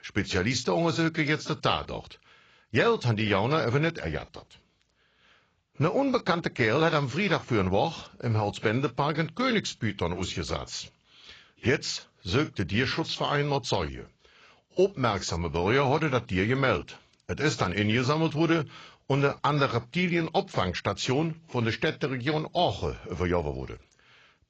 Spezialisten untersuchen jetzt den Tatort. jelt haben die Jauner aber nicht erjattert. Ein unbekannter Kerl hat am Freitag für ein woch im Halsbendepark in Königsbütern ausgesetzt. Jetzt sucht der Tierschutzverein noch Zeugen. Aufmerksame Bürger hatten das Tier gemeldet. Es ist dann eingesammelt worden. Und an der Reptilienopfangstation von der Städteregion Orche überjochen wurde.